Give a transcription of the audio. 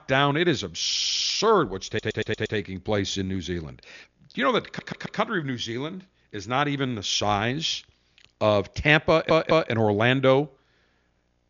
down. It is absurd what's taking place in New Zealand. Do you know that the country of New Zealand is not even the size? Of Tampa and Orlando.